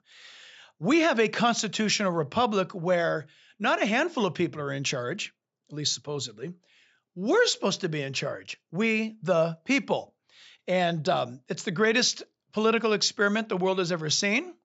We have a constitutional republic where not a handful of people are in charge, at least supposedly. We're supposed to be in charge, we the people. And um, it's the greatest political experiment the world has ever seen,